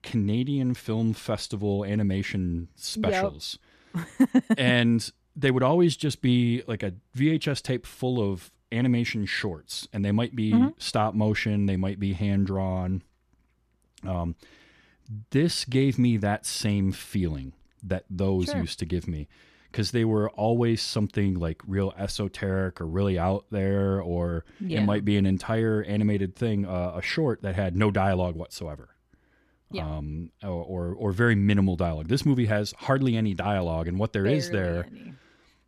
Canadian film festival animation specials. Yep. and they would always just be like a VHS tape full of animation shorts. And they might be mm-hmm. stop motion, they might be hand drawn. Um, this gave me that same feeling that those sure. used to give me because they were always something like real esoteric or really out there, or yeah. it might be an entire animated thing, uh, a short that had no dialogue whatsoever yeah. um, or, or, or very minimal dialogue. This movie has hardly any dialogue and what there Barely is there, any.